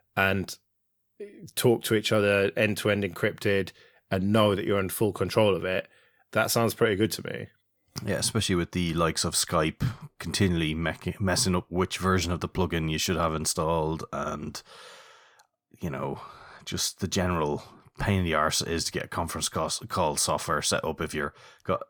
and talk to each other end-to-end encrypted and know that you're in full control of it. That sounds pretty good to me. Yeah, especially with the likes of Skype continually me- messing up which version of the plugin you should have installed. And, you know, just the general pain in the arse is to get a conference call software set up if you've got...